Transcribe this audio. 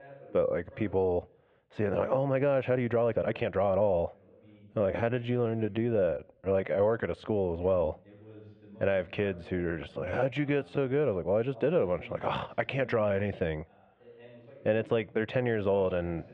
but like people see it, and they're like, "Oh my gosh, how do you draw like that? I can't draw at all." They're like, "How did you learn to do that?" Or like, I work at a school as well, and I have kids who are just like, "How'd you get so good?" I was like, "Well, I just did it a bunch." Like, "Oh, I can't draw anything." And it's like they're ten years old and